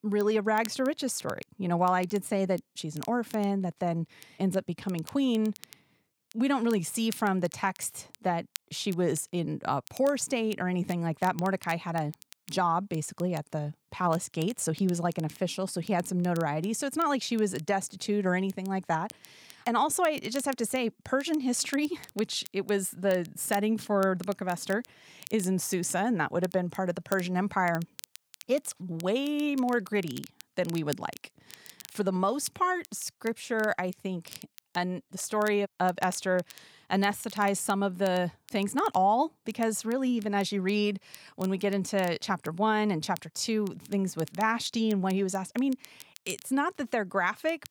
really a rags to riches story. You know, while I did say that she's an orphan that then ends up becoming queen, we don't really see from the text that. She was in a poor state or anything like that. Mordecai had a job basically at the palace gates, so he was like an official, so he had some notoriety. So it's not like she was a destitute or anything like that. And also I just have to say Persian history, which it was the setting for the book of Esther, is in Susa, and that would have been part of the Persian Empire. It's way more gritty than we would like. For the most part, scripture, I think. And the story of Esther anesthetized some of the things, not all, because really, even as you read when we get into chapter one and chapter two, things with Vashti and what he was asked. I mean, it's not that they're graphic,